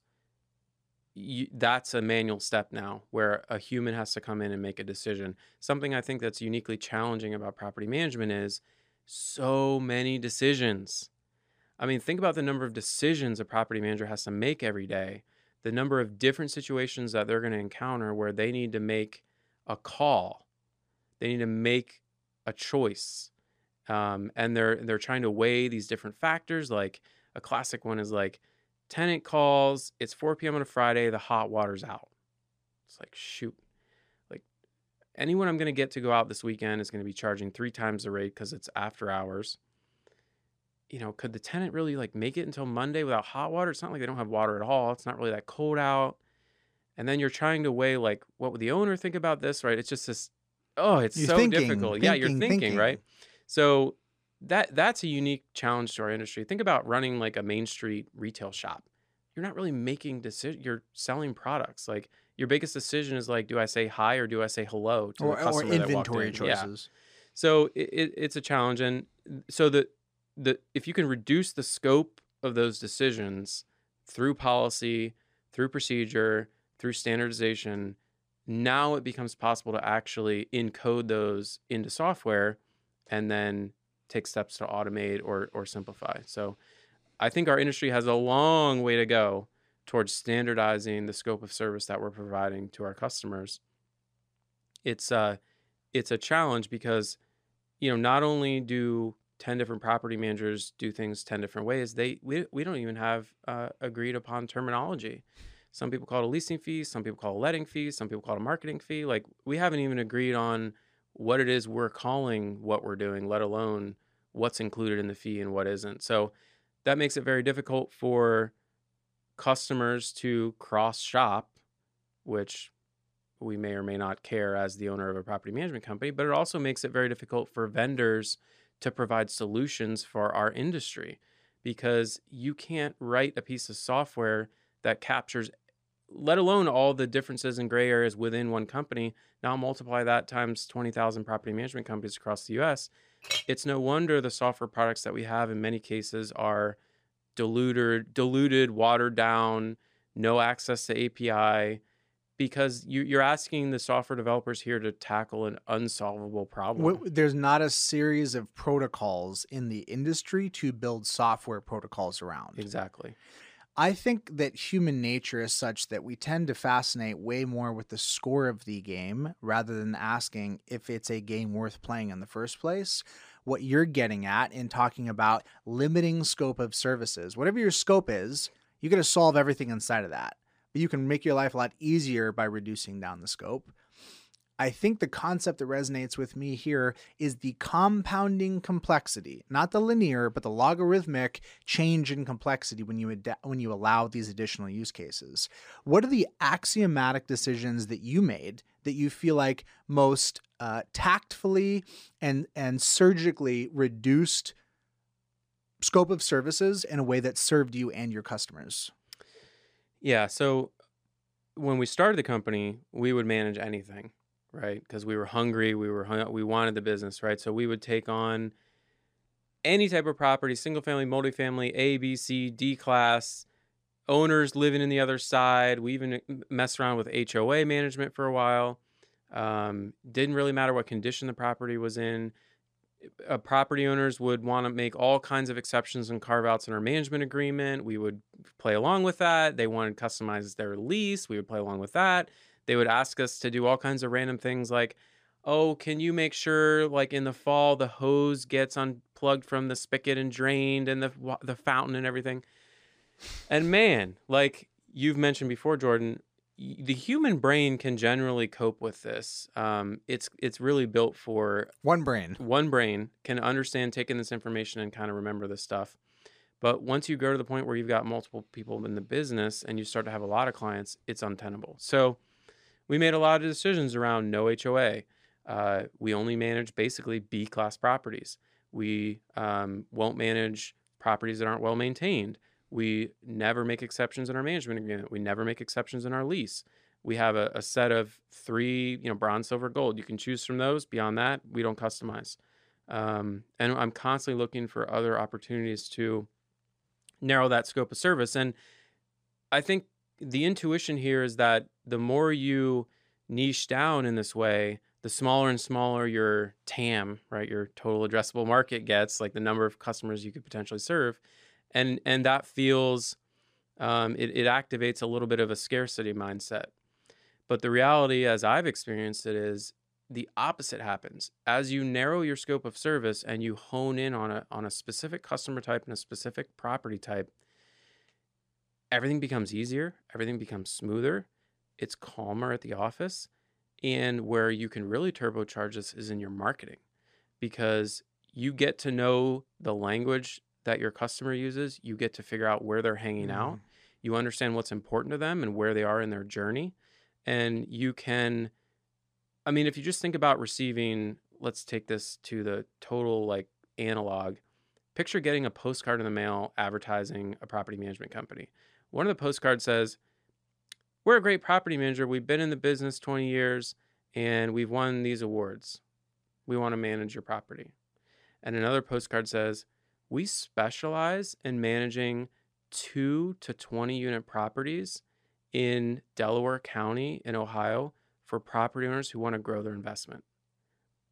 you, that's a manual step now where a human has to come in and make a decision. Something I think that's uniquely challenging about property management is so many decisions. I mean, think about the number of decisions a property manager has to make every day, the number of different situations that they're going to encounter where they need to make a call. They need to make a choice, um, and they're they're trying to weigh these different factors. Like a classic one is like, tenant calls. It's 4 p.m. on a Friday. The hot water's out. It's like shoot. Like anyone I'm going to get to go out this weekend is going to be charging three times the rate because it's after hours. You know, could the tenant really like make it until Monday without hot water? It's not like they don't have water at all. It's not really that cold out. And then you're trying to weigh like, what would the owner think about this? Right? It's just this. Oh, it's you're so thinking, difficult. Thinking, yeah, you're thinking, thinking, right? So that that's a unique challenge to our industry. Think about running like a main street retail shop. You're not really making decision. You're selling products. Like your biggest decision is like, do I say hi or do I say hello to or, the customer or that I walked in? inventory choices. Yeah. So it, it, it's a challenge, and so the the if you can reduce the scope of those decisions through policy, through procedure, through standardization now it becomes possible to actually encode those into software and then take steps to automate or, or simplify so i think our industry has a long way to go towards standardizing the scope of service that we're providing to our customers it's a uh, it's a challenge because you know not only do 10 different property managers do things 10 different ways they we, we don't even have uh, agreed upon terminology some people call it a leasing fee, some people call it a letting fee, some people call it a marketing fee. like, we haven't even agreed on what it is we're calling, what we're doing, let alone what's included in the fee and what isn't. so that makes it very difficult for customers to cross-shop, which we may or may not care as the owner of a property management company, but it also makes it very difficult for vendors to provide solutions for our industry because you can't write a piece of software that captures let alone all the differences in gray areas within one company. Now I'll multiply that times twenty thousand property management companies across the U.S. It's no wonder the software products that we have in many cases are diluted, diluted watered down, no access to API, because you, you're asking the software developers here to tackle an unsolvable problem. Well, there's not a series of protocols in the industry to build software protocols around. Exactly. I think that human nature is such that we tend to fascinate way more with the score of the game rather than asking if it's a game worth playing in the first place. What you're getting at in talking about limiting scope of services. Whatever your scope is, you got to solve everything inside of that. But you can make your life a lot easier by reducing down the scope. I think the concept that resonates with me here is the compounding complexity, not the linear, but the logarithmic change in complexity when you, ad- when you allow these additional use cases. What are the axiomatic decisions that you made that you feel like most uh, tactfully and, and surgically reduced scope of services in a way that served you and your customers? Yeah. So when we started the company, we would manage anything. Right, because we were hungry, we were hung- we wanted the business, right? So we would take on any type of property single family, multifamily, A, B, C, D class, owners living in the other side. We even messed around with HOA management for a while. Um, didn't really matter what condition the property was in. Uh, property owners would want to make all kinds of exceptions and carve outs in our management agreement. We would play along with that. They wanted to customize their lease, we would play along with that. They would ask us to do all kinds of random things, like, "Oh, can you make sure, like, in the fall, the hose gets unplugged from the spigot and drained, and the the fountain and everything?" and man, like you've mentioned before, Jordan, y- the human brain can generally cope with this. Um, it's it's really built for one brain. One brain can understand taking this information and kind of remember this stuff. But once you go to the point where you've got multiple people in the business and you start to have a lot of clients, it's untenable. So we made a lot of decisions around no HOA. Uh, we only manage basically B class properties. We um, won't manage properties that aren't well maintained. We never make exceptions in our management agreement. We never make exceptions in our lease. We have a, a set of three, you know, bronze, silver, gold. You can choose from those. Beyond that, we don't customize. Um, and I'm constantly looking for other opportunities to narrow that scope of service. And I think the intuition here is that. The more you niche down in this way, the smaller and smaller your TAM, right? Your total addressable market gets, like the number of customers you could potentially serve. And, and that feels, um, it, it activates a little bit of a scarcity mindset. But the reality, as I've experienced it, is the opposite happens. As you narrow your scope of service and you hone in on a, on a specific customer type and a specific property type, everything becomes easier, everything becomes smoother. It's calmer at the office, and where you can really turbocharge this is in your marketing because you get to know the language that your customer uses, you get to figure out where they're hanging mm. out, you understand what's important to them and where they are in their journey. And you can, I mean, if you just think about receiving, let's take this to the total like analog picture getting a postcard in the mail advertising a property management company. One of the postcards says, we're a great property manager. We've been in the business 20 years and we've won these awards. We want to manage your property. And another postcard says, "We specialize in managing 2 to 20 unit properties in Delaware County in Ohio for property owners who want to grow their investment."